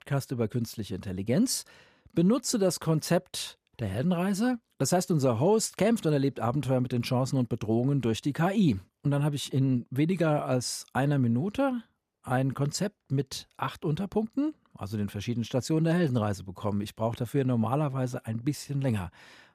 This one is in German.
über künstliche Intelligenz. Benutze das Konzept der Heldenreise. Das heißt, unser Host kämpft und erlebt Abenteuer mit den Chancen und Bedrohungen durch die KI. Und dann habe ich in weniger als einer Minute. Ein Konzept mit acht Unterpunkten, also den verschiedenen Stationen der Heldenreise, bekommen. Ich brauche dafür normalerweise ein bisschen länger.